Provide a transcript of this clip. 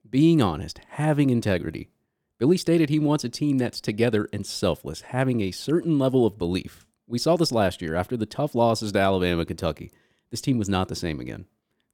Being honest, having integrity billy stated he wants a team that's together and selfless having a certain level of belief we saw this last year after the tough losses to alabama and kentucky this team was not the same again